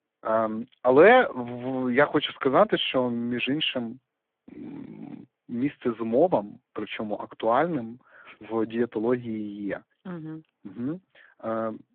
але в, я хочу сказати, що між іншим місце з мовам, причому актуальним в дієтології є. Mm-hmm. Uh-huh. Uh,